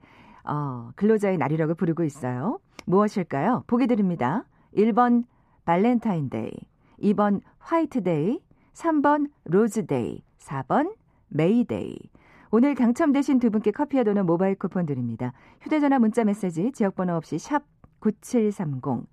어, 근로자의 날이라고 부르고 있어요. 무엇일까요? 보기 드립니다. 1번 발렌타인데이, 2번 화이트데이, 3번 로즈데이, 4번 메이데이. 오늘 당첨되신 두 분께 커피와 도넛 모바일 쿠폰드립니다. 휴대전화 문자 메시지 지역번호 없이 샵 9730,